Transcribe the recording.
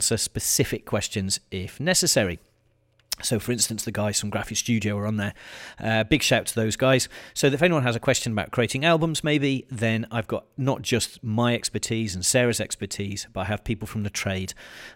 specific questions if necessary. So, for instance, the guys from Graphic Studio are on there. Uh, big shout to those guys. So, that if anyone has a question about creating albums, maybe, then I've got not just my expertise and Sarah's expertise, but I have people from the trade